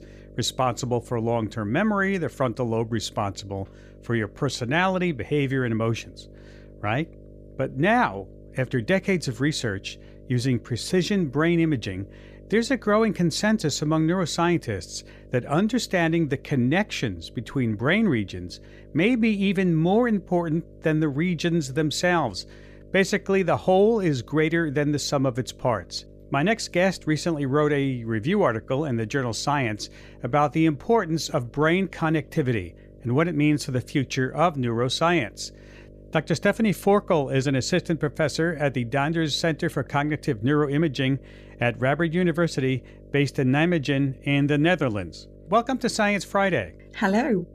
responsible for long term memory, the frontal lobe responsible for your personality, behavior, and emotions, right? But now, after decades of research using precision brain imaging, there's a growing consensus among neuroscientists that understanding the connections between brain regions may be even more important than the regions themselves. Basically, the whole is greater than the sum of its parts. My next guest recently wrote a review article in the journal Science about the importance of brain connectivity and what it means for the future of neuroscience. Dr. Stephanie Forkel is an assistant professor at the Donders Center for Cognitive Neuroimaging at Radboud University, based in Nijmegen in the Netherlands. Welcome to Science Friday. Hello.